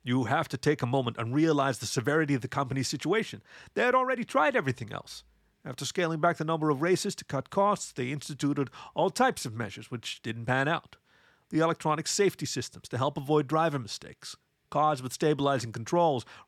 You have to take a moment and realize the severity of the company's situation. They had already tried everything else. After scaling back the number of races to cut costs, they instituted all types of measures which didn't pan out. The electronic safety systems to help avoid driver mistakes, cars with stabilizing controls,